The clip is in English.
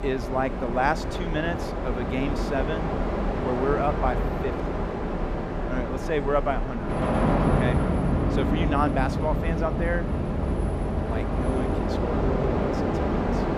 is like the last two minutes of a game seven where we're up by 50. All right, let's say we're up by 100, okay? So, for you non basketball fans out there, like, no one can score 100 points in two minutes,